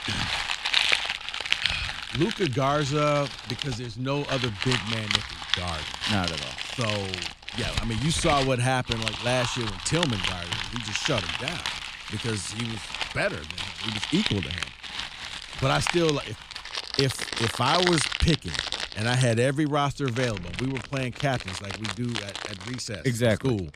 Luca Garza because there's no other big man that can guard him. Not at all. So, yeah, I mean you saw what happened like last year when Tillman guarded him, he just shut him down because he was better than him. He was equal to him. But I still if if if I was picking and I had every roster available, we were playing captains like we do at at recess exactly. in school.